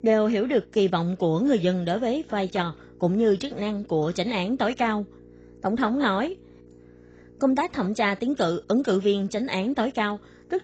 đều hiểu được kỳ vọng của người dân đối với vai trò cũng như chức năng của chánh án tối cao tổng thống nói công tác thẩm tra tiến cử ứng cử viên chánh án tối cao rất